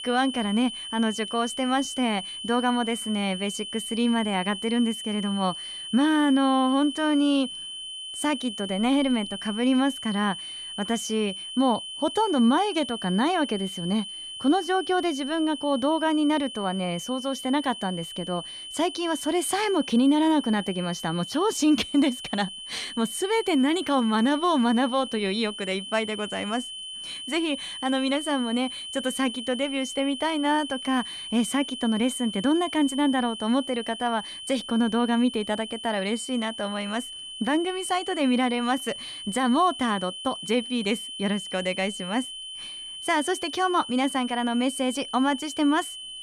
ク1からねあの受講してまして動画もですねベーシック3まで上がってるんですけれどもまああの本当にサーキットでねヘルメットかぶりますから私もうほとんど眉毛とかないわけですよねこの状況で自分がこう動画になるとはね想像してなかったんですけど最近はそれさえも気にならなくなってきましたもう超真剣ですからもうすべて何かを学ぼう学ぼうという意欲でいっぱいでございます。ぜひあの皆さんもね、ちょっとサーキットデビューしてみたいなとか、えサーキットのレッスンってどんな感じなんだろうと思っている方は、ぜひこの動画見ていただけたら嬉しいなと思います。番組サイトで見られます。さあ、そして今日も皆さんからのメッセージお待ちしてます